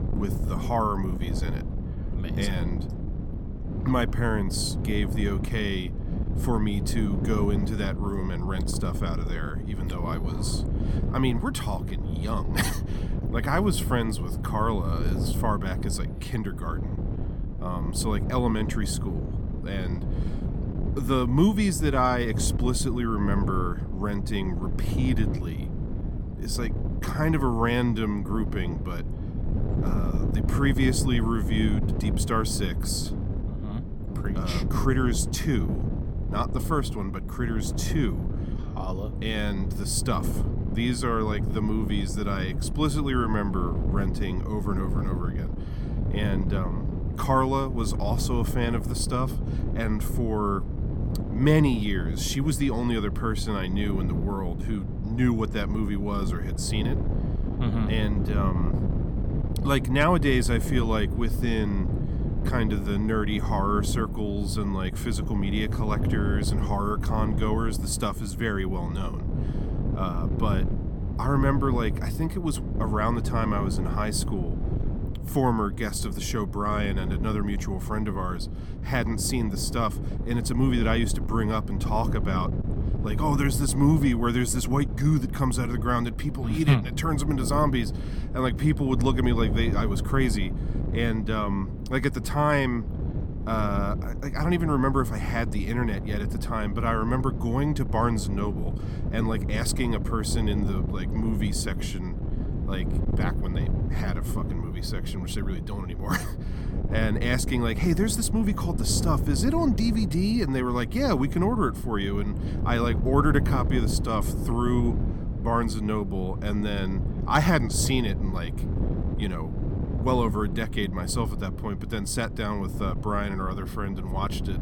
with the horror movies in it. Amazing. And my parents gave the okay for me to go into that room and rent stuff out of there even though Ooh. I was I mean, we're talking young. like I was friends with Carla as far back as like kindergarten. Um so like elementary school and the movies that i explicitly remember renting repeatedly is like kind of a random grouping but uh the previously reviewed deep star 6 uh-huh. Preach. Uh, critters 2 not the first one but critters 2 Holla. and the stuff these are like the movies that i explicitly remember renting over and over and over again and um carla was also a fan of the stuff and for Many years, she was the only other person I knew in the world who knew what that movie was or had seen it, mm-hmm. and um, like nowadays, I feel like within kind of the nerdy horror circles and like physical media collectors and horror con goers, the stuff is very well known. Uh, but I remember, like, I think it was around the time I was in high school. Former guest of the show Brian and another mutual friend of ours hadn't seen the stuff, and it's a movie that I used to bring up and talk about. Like, oh, there's this movie where there's this white goo that comes out of the ground that people eat it and it turns them into zombies, and like people would look at me like they I was crazy, and um like at the time, uh I, I don't even remember if I had the internet yet at the time, but I remember going to Barnes Noble and like asking a person in the like movie section like back when they had a fucking movie section which they really don't anymore and asking like hey there's this movie called the stuff is it on dvd and they were like yeah we can order it for you and i like ordered a copy of the stuff through barnes and noble and then i hadn't seen it in like you know well over a decade myself at that point but then sat down with uh, brian and our other friend and watched